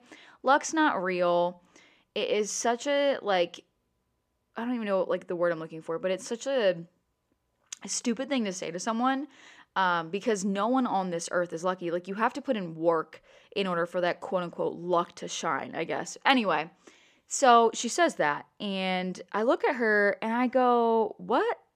Luck's not real. It is such a, like, I don't even know, like, the word I'm looking for, but it's such a, a stupid thing to say to someone um, because no one on this earth is lucky. Like, you have to put in work in order for that quote unquote luck to shine, I guess. Anyway. So she says that and I look at her and I go, what,